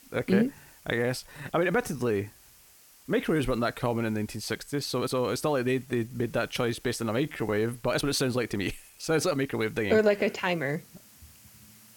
Okay. Mm-hmm i guess i mean admittedly microwaves weren't that common in the 1960s so so it's not like they, they made that choice based on a microwave but that's what it sounds like to me so it's like a microwave thing or like a timer